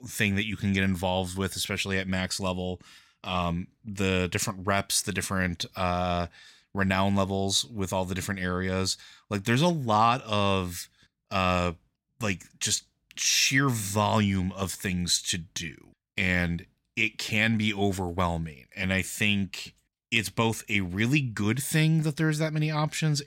thing that you can get involved with, especially at max level. Um, the different reps, the different uh, renown levels with all the different areas. Like, there's a lot of uh, like just sheer volume of things to do, and it can be overwhelming. And I think it's both a really good thing that there's that many options